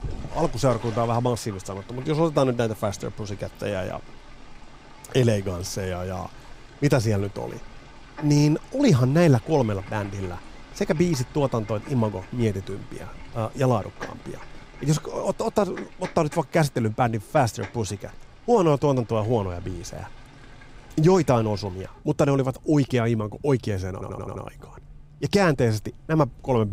että tämä on vähän massiivista sanottu, mutta jos otetaan nyt näitä Faster Pussycatteja ja Elegance ja mitä siellä nyt oli, niin olihan näillä kolmella bändillä sekä biisituotantoja, että imago mietitympiä äh, ja laadukkaampia. Että jos ottaa, ottaa nyt vaikka käsittelyn bändin Faster Pussycat, huonoa tuotantoa huonoja biisejä, joitain osumia, mutta ne olivat oikea imanko kuin oikeaan aikaan. Ja käänteisesti nämä kolme